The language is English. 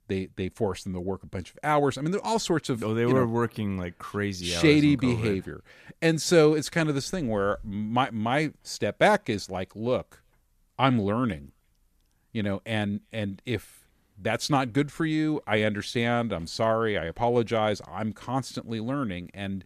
They they forced them to work a bunch of hours. I mean, there are all sorts of oh, so they were you know, working like crazy, shady behavior, and so it's kind of this thing where my my step back is like, look, I'm learning, you know, and and if that's not good for you, I understand. I'm sorry. I apologize. I'm constantly learning, and